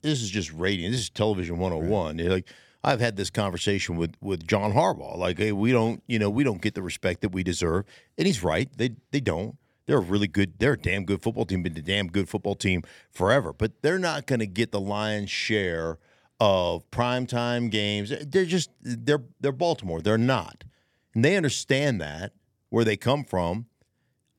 this is just rating. This is television 101. Right. Like I've had this conversation with with John Harbaugh. Like hey, we don't, you know, we don't get the respect that we deserve. And he's right. They they don't. They're a really good. They're a damn good football team. Been a damn good football team forever, but they're not going to get the lion's share of primetime games. They're just they're they're Baltimore. They're not, and they understand that where they come from.